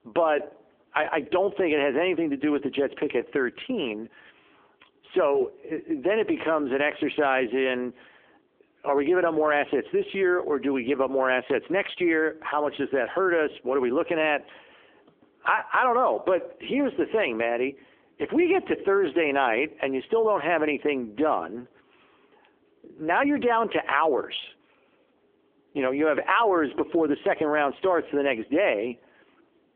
but I, I don't think it has anything to do with the Jets pick at 13. So then it becomes an exercise in are we giving up more assets this year or do we give up more assets next year? How much does that hurt us? What are we looking at? I I don't know. But here's the thing, Maddie. If we get to Thursday night and you still don't have anything done, now you're down to hours. You know, you have hours before the second round starts the next day